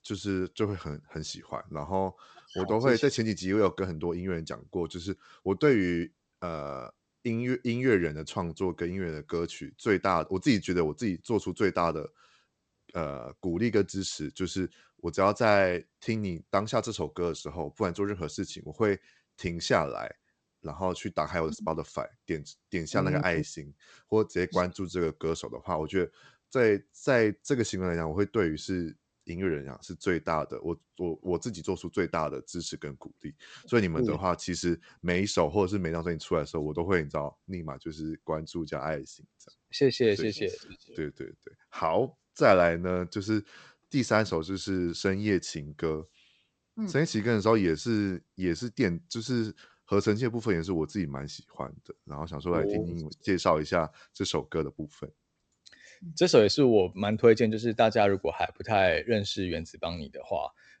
就是就会很很喜欢。然后我都会在前几集我有跟很多音乐人讲过，就是我对于。呃，音乐音乐人的创作跟音乐人的歌曲，最大我自己觉得我自己做出最大的呃鼓励跟支持，就是我只要在听你当下这首歌的时候，不管做任何事情，我会停下来，然后去打开我的 Spotify，、嗯、点点下那个爱心、嗯，或直接关注这个歌手的话，我觉得在在这个行为来讲，我会对于是。音乐人啊，是最大的，我我我自己做出最大的支持跟鼓励，所以你们的话，嗯、其实每一首或者是每张专辑出来的时候，我都会你知道，立马就是关注加爱心这样。谢谢谢谢对对对，好，再来呢，就是第三首就是深夜情歌、嗯《深夜情歌》，《深夜情歌》的时候也是也是电，就是合成器的部分也是我自己蛮喜欢的，然后想说来听听你介绍一下这首歌的部分。哦这首也是我蛮推荐，就是大家如果还不太认识原子帮你的话